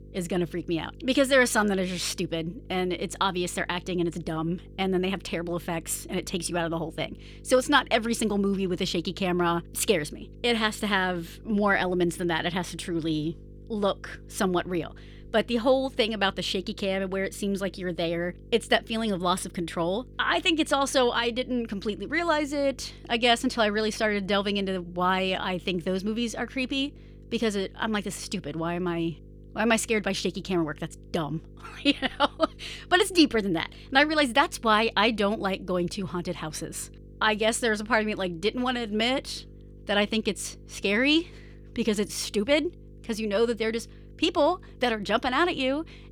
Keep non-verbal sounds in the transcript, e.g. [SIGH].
is gonna freak me out. Because there are some that are just stupid, and it's obvious they're acting and it's dumb, and then they have terrible effects and it takes you out of the whole thing. So it's not every single movie with a shaky camera it scares me. It has to have more elements than that, it has to truly look somewhat real. But The whole thing about the shaky cam and where it seems like you're there, it's that feeling of loss of control. I think it's also, I didn't completely realize it, I guess, until I really started delving into why I think those movies are creepy because it, I'm like, this is stupid. Why am I why am I scared by shaky camera work? That's dumb, [LAUGHS] you know? [LAUGHS] but it's deeper than that. And I realized that's why I don't like going to haunted houses. I guess there's a part of me that like, didn't want to admit that I think it's scary because it's stupid because you know that they're just people that are jumping out at you